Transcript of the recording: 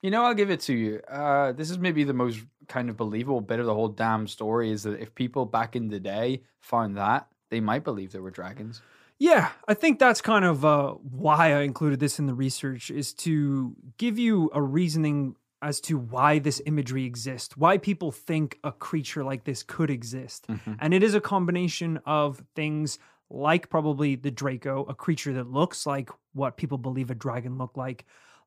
You know, I'll give it to you. Uh, this is maybe the most kind of believable bit of the whole damn story is that if people back in the day found that, they might believe there were dragons. Yeah, I think that's kind of uh, why I included this in the research, is to give you a reasoning as to why this imagery exists why people think a creature like this could exist mm-hmm. and it is a combination of things like probably the draco a creature that looks like what people believe a dragon look like